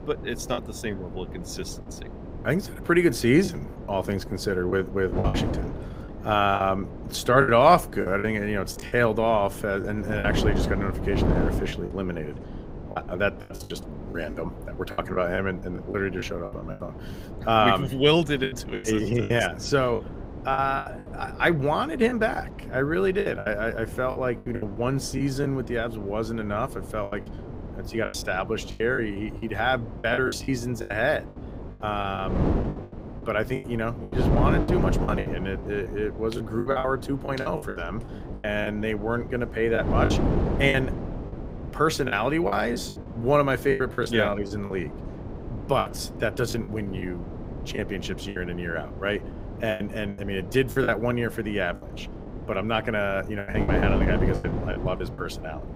but it's not the same level of consistency. I think it's had a pretty good season, all things considered. With with Washington, um, it started off good. and you know it's tailed off, as, and and actually just got a notification they are officially eliminated. Wow, that that's just random that we're talking about him. And, and it literally just showed up on my phone. Um, we've willed it into existence. Yeah. So uh I, I wanted him back. I really did. I, I I felt like you know, one season with the abs wasn't enough. I felt like once he got established here, he, he'd have better seasons ahead. Um, but I think you know he just wanted too much money and it it, it was a group hour 2.0 for them, and they weren't gonna pay that much. And Personality wise, one of my favorite personalities yeah. in the league, but that doesn't win you championships year in and year out, right? And and I mean, it did for that one year for the Avalanche, but I'm not gonna you know hang my hat on the guy because I, I love his personality.